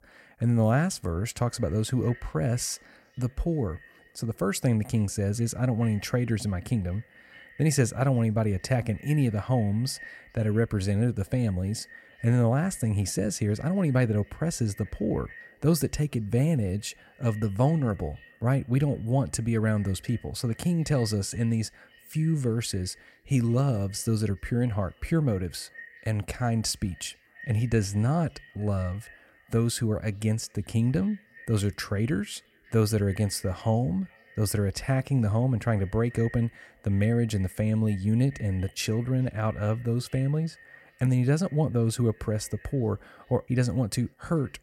And then the last verse talks about those who oppress the poor. So the first thing the king says is, I don't want any traitors in my kingdom. Then he says, I don't want anybody attacking any of the homes that are represented, the families. And then the last thing he says here is, I don't want anybody that oppresses the poor, those that take advantage of the vulnerable, right? We don't want to be around those people. So the king tells us in these few verses, he loves those that are pure in heart, pure motives, and kind speech. And he does not love those who are against the kingdom, those are traitors, those that are against the home. Those that are attacking the home and trying to break open the marriage and the family unit and the children out of those families. And then he doesn't want those who oppress the poor or he doesn't want to hurt